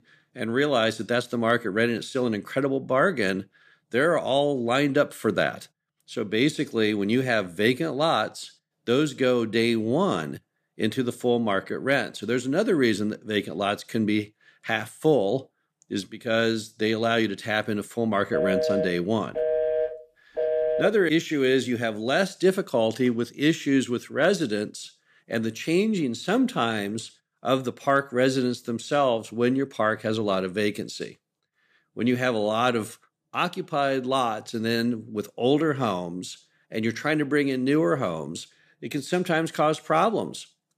and realize that that's the market rent right, and it's still an incredible bargain, they're all lined up for that. so basically when you have vacant lots, those go day one into the full market rent. so there's another reason that vacant lots can be half full. Is because they allow you to tap into full market rents on day one. Another issue is you have less difficulty with issues with residents and the changing sometimes of the park residents themselves when your park has a lot of vacancy. When you have a lot of occupied lots and then with older homes and you're trying to bring in newer homes, it can sometimes cause problems.